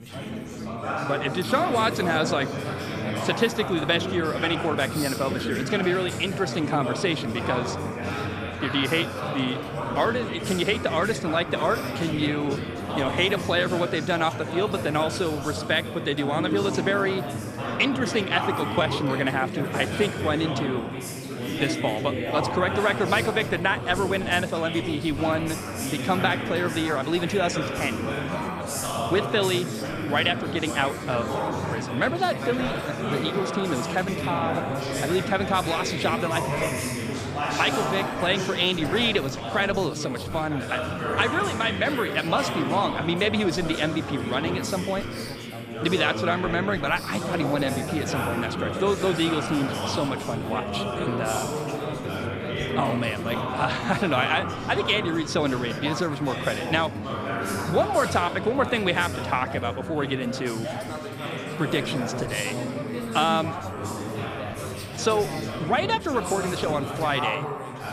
But if Deshaun Watson has, like, statistically the best year of any quarterback in the NFL this year, it's going to be a really interesting conversation because, you know, do you hate the artist? Can you hate the artist and like the art? Can you, you know, hate a player for what they've done off the field, but then also respect what they do on the field? That's a very. Interesting ethical question, we're going to have to, I think, run into this fall. But let's correct the record. Michael Vick did not ever win an NFL MVP. He won the comeback player of the year, I believe, in 2010 with Philly, right after getting out of prison. Remember that Philly, the Eagles team? It was Kevin Cobb. I believe Kevin Cobb lost his job to Michael Vick. Michael Vick playing for Andy Reid. It was incredible. It was so much fun. I, I really, my memory, it must be wrong. I mean, maybe he was in the MVP running at some point. Maybe that's what I'm remembering, but I, I thought he won MVP at some point in that stretch. Those, those Eagles teams were so much fun to watch. And uh, oh, man, like, uh, I don't know. I, I think Andy Reid's so underrated. He deserves more credit. Now, one more topic, one more thing we have to talk about before we get into predictions today. Um, so, right after recording the show on Friday,